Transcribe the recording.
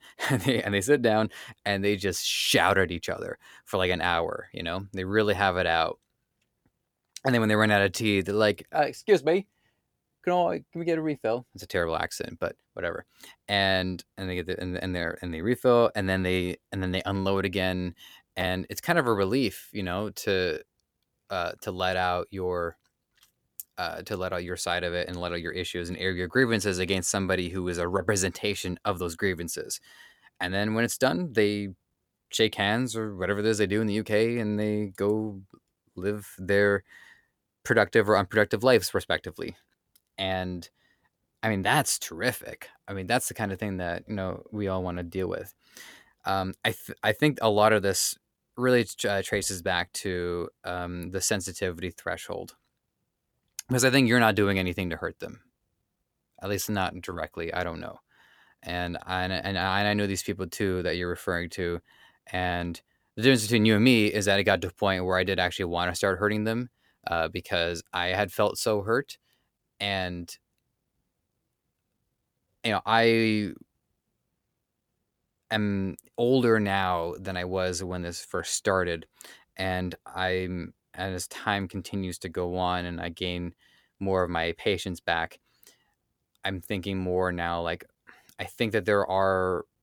and they, and they sit down and they just shout at each other for like an hour. You know, they really have it out. And then when they run out of tea, they're like, uh, "Excuse me, can, I, can we get a refill?" It's a terrible accident, but whatever. And and they get the, and, and, they're, and they refill, and then they and then they unload again, and it's kind of a relief, you know, to uh, to let out your. Uh, to let out your side of it and let out your issues and air your grievances against somebody who is a representation of those grievances. And then when it's done, they shake hands or whatever it is they do in the UK and they go live their productive or unproductive lives, respectively. And I mean, that's terrific. I mean, that's the kind of thing that, you know, we all want to deal with. Um, I, th- I think a lot of this really tra- traces back to um, the sensitivity threshold. Because I think you're not doing anything to hurt them, at least not directly. I don't know, and I, and I, and I know these people too that you're referring to, and the difference between you and me is that it got to a point where I did actually want to start hurting them, uh, because I had felt so hurt, and you know I am older now than I was when this first started, and I'm and as time continues to go on and i gain more of my patience back i'm thinking more now like i think that there are